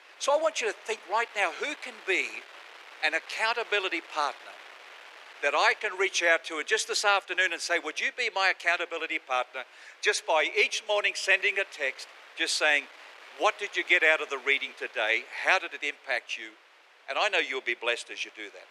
So I want you to think right now who can be an accountability partner that I can reach out to just this afternoon and say, Would you be my accountability partner? Just by each morning sending a text, just saying, What did you get out of the reading today? How did it impact you? And I know you'll be blessed as you do that.